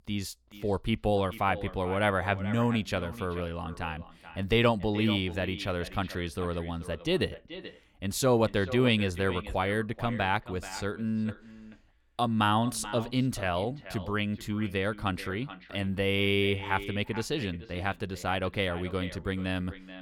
these Four people or five people or whatever have known each other for a really long time. And they don't believe that each other's countries were the ones that did it. And so what they're doing is they're required to come back with certain amounts of intel to bring to their country. And they have to make a decision. They have to decide okay, are we going to bring them